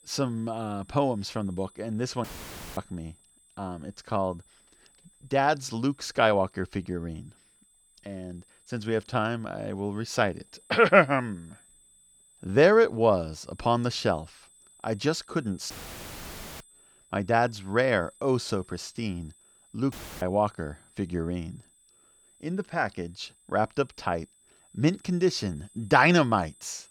some uh, poems from the book, and this one struck me. Um, it's called "Dad's Luke Skywalker Figurine." And since we have time I will recite it. there it was upon the shelf. I just couldn't stop My dad's rare oh so pristine Luke Skywalker figurine. In the package, wrapped up tight, mint condition dynamites